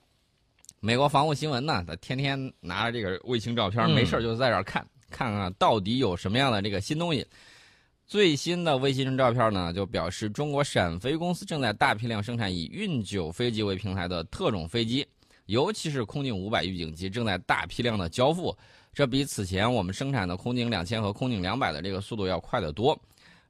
？美国《防务新闻》呢，他天天拿着这个卫星照片，嗯、没事就在这儿看看看到底有什么样的这个新东西。最新的卫星照片呢，就表示中国陕飞公司正在大批量生产以运九飞机为平台的特种飞机。尤其是空警五百预警机正在大批量的交付，这比此前我们生产的空警两千和空警两百的这个速度要快得多